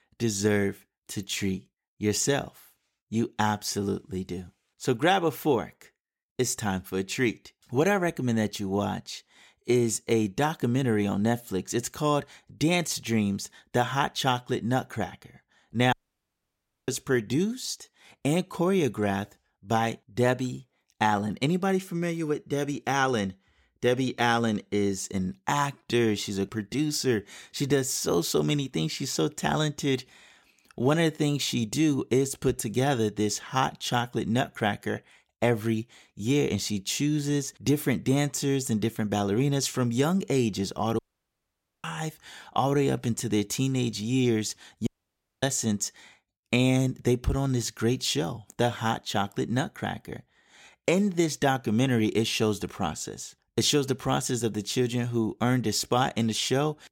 deserve to treat yourself. You absolutely do. So grab a fork. It's time for a treat. What I recommend that you watch is a documentary on Netflix. It's called Dance Dreams: The Hot Chocolate Nutcracker. Now, was produced and choreographed by Debbie Allen. Anybody familiar with Debbie Allen? Debbie Allen is an actor, she's a producer. She does so so many things. She's so talented. One of the things she do is put together this Hot Chocolate Nutcracker. Every year, and she chooses different dancers and different ballerinas from young ages, all the five, all the way up into their teenage years, young adolescents, and they put on this great show, The Hot Chocolate Nutcracker. In this documentary, it shows the process. It shows the process of the children who earned a spot in the show